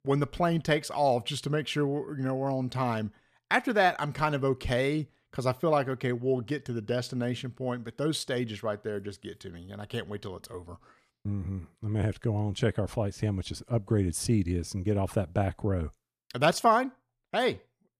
when the plane takes off just to make sure we're, you know we're on time. After that, I'm kind of okay. Cause I feel like okay, we'll get to the destination point, but those stages right there just get to me, and I can't wait till it's over. Mm-hmm. I may have to go on and check our flight, see how much this upgraded seat is, and get off that back row. That's fine. Hey,